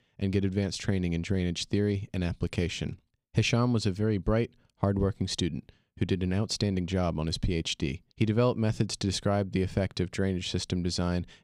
and get advanced training in drainage theory and application. Hisham was a very bright, hard-working student. Who did an outstanding job on his PhD? He developed methods to describe the effect of drainage system design